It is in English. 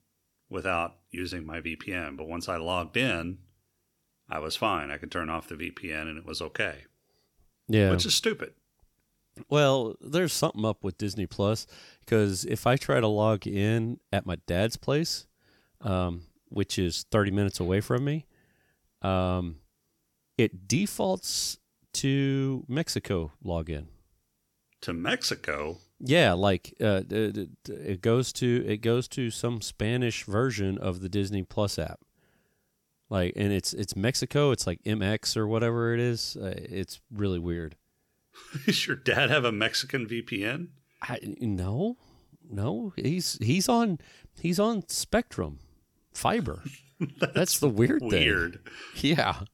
Without using my VPN. But once I logged in, I was fine. I could turn off the VPN and it was okay. Yeah. Which is stupid. Well, there's something up with Disney Plus because if I try to log in at my dad's place, um, which is 30 minutes away from me, um, it defaults to Mexico login. To Mexico? Yeah, like uh, it goes to it goes to some Spanish version of the Disney Plus app, like and it's it's Mexico, it's like MX or whatever it is. Uh, it's really weird. Does your dad have a Mexican VPN? I, no, no, he's he's on he's on Spectrum fiber. That's the so weird weird. Thing. Yeah,